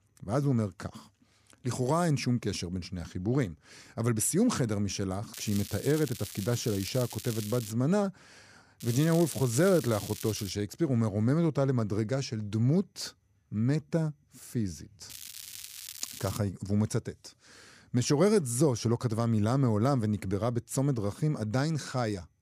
ואז הוא אומר כך, לכאורה אין שום קשר בין שני החיבורים, אבל בסיום חדר משלך, כשהיא מתארת את תפקידה של האישה הכותבת בת זמנה, וג'יניה וולף חוזרת לאחותו של שייקספיר, הוא מרוממת אותה למדרגה של דמות מטאפיזית. ככה היא, והוא מצטט, משוררת זו שלא כתבה מילה מעולם ונקברה בצומת דרכים עדיין חיה,